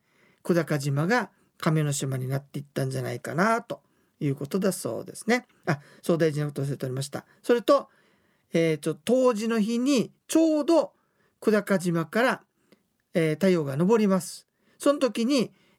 久高島が亀の島になっていったんじゃないかなということだそうですね。あそう大事なこと教えておりました。それと、えー、当時の日にちょうど久高島から、えー、太陽が昇ります。その時に